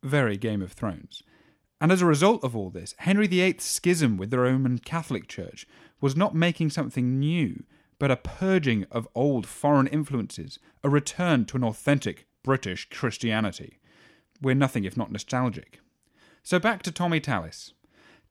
Very game of thrones. And as a result of all this, Henry VIII's schism with the Roman Catholic Church was not making something new, but a purging of old foreign influences, a return to an authentic British Christianity. We're nothing if not nostalgic. So back to Tommy Tallis.